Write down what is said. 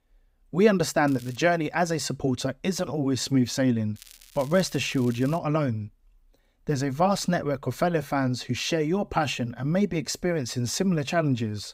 we understand that the journey as a supporter isn't always smooth sailing, but rest assured you're not alone. There's a vast network of fellow fans who share your passion and may be experiencing similar challenges.